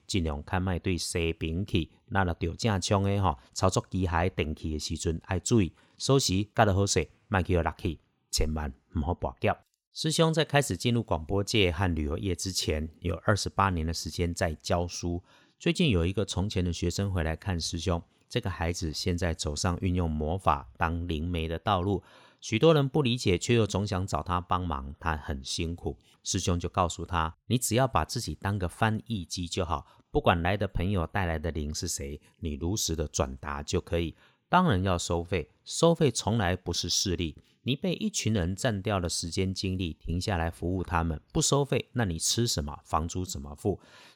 尽量看卖对谁边起那咱丢正冲的哈，操作机还电器的时阵要注意。收市干得好些，卖机要拉起，千万唔好跌掉。师兄在开始进入广播界和旅游业之前，有二十八年的时间在教书。最近有一个从前的学生回来看师兄，这个孩子现在走上运用魔法当灵媒的道路。许多人不理解，却又总想找他帮忙，他很辛苦。师兄就告诉他：“你只要把自己当个翻译机就好，不管来的朋友带来的灵是谁，你如实的转达就可以。当然要收费，收费从来不是势例，你被一群人占掉了时间精力，停下来服务他们不收费，那你吃什么？房租怎么付